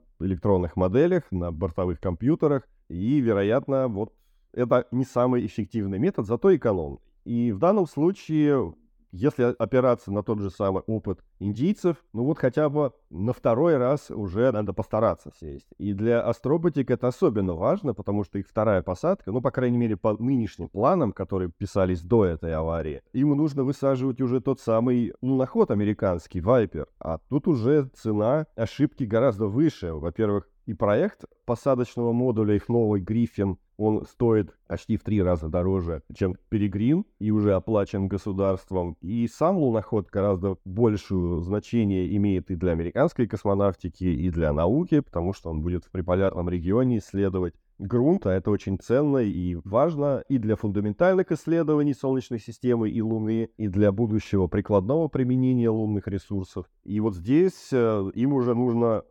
электронных моделях, на бортовых компьютерах. И, вероятно, вот это не самый эффективный метод, зато эконом. И в данном случае если опираться на тот же самый опыт индийцев, ну вот хотя бы на второй раз уже надо постараться сесть. И для астроботика это особенно важно, потому что их вторая посадка, ну, по крайней мере, по нынешним планам, которые писались до этой аварии, ему нужно высаживать уже тот самый луноход американский, Вайпер. А тут уже цена ошибки гораздо выше. Во-первых, и проект посадочного модуля, их новый Гриффин, он стоит почти в три раза дороже, чем Перегрин, и уже оплачен государством. И сам луноход гораздо большую значение имеет и для американской космонавтики, и для науки, потому что он будет в приполярном регионе исследовать Грунт а это очень ценно и важно. И для фундаментальных исследований Солнечной системы и Луны, и для будущего прикладного применения лунных ресурсов. И вот здесь им уже нужно